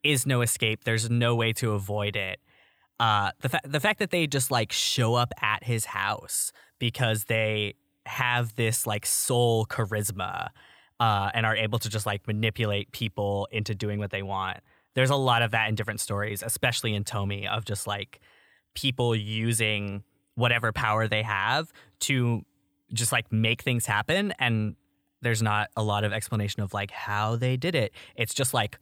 is no escape there's no way to avoid it uh, the, fa- the fact that they just like show up at his house because they have this like soul charisma uh, and are able to just like manipulate people into doing what they want there's a lot of that in different stories, especially in Tomi, of just, like, people using whatever power they have to just, like, make things happen, and there's not a lot of explanation of, like, how they did it. It's just, like,